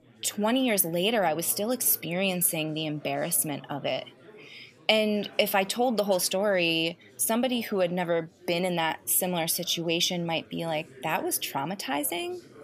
20 years later, I was still experiencing the embarrassment of it. And if I told the whole story, somebody who had never been in that similar situation might be like, that was traumatizing.